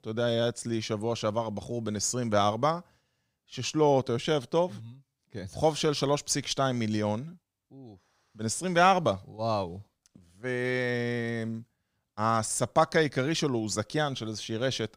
אתה יודע, היה אצלי שבוע שעבר בחור בן 24, שיש לו, אתה יושב טוב, Okay. חוב של 3.2 מיליון, Oof. בן 24. וואו. Wow. והספק העיקרי שלו הוא זכיין של איזושהי רשת,